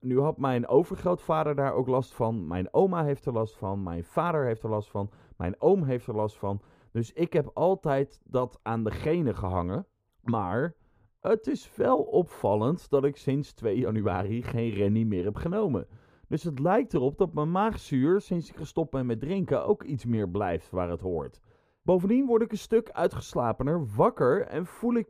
nu had mijn overgrootvader daar ook last van, mijn oma heeft er last van, mijn vader heeft er last van, mijn oom heeft er last van. Dus ik heb altijd dat aan de genen gehangen, maar het is wel opvallend dat ik sinds 2 januari geen rennie meer heb genomen. Dus het lijkt erop dat mijn maagzuur sinds ik gestopt ben met drinken ook iets meer blijft waar het hoort. Bovendien word ik een stuk uitgeslapener, wakker en voel ik